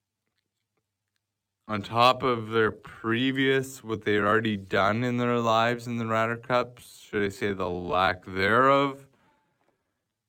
on top of their previous what they'd already done in their lives in the Ryder Cups should I say the lack thereof